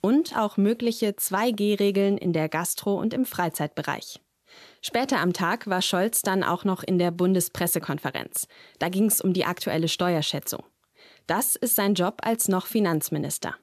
und auch mögliche 2G-Regeln in der Gastro- und im Freizeitbereich. Später am Tag war Scholz dann auch noch in der Bundespressekonferenz. Da ging es um die aktuelle Steuerschätzung. Das ist sein Job als noch Finanzminister.